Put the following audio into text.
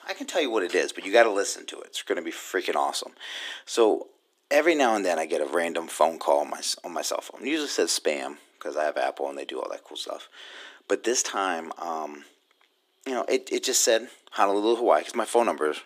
I can tell you what it is, but you got to listen to it. It's going to be freaking awesome. So every now and then, I get a random phone call on my on my cell phone. It usually says spam because I have Apple and they do all that cool stuff. But this time um you know it, it just said Honolulu Hawaii cuz my phone number is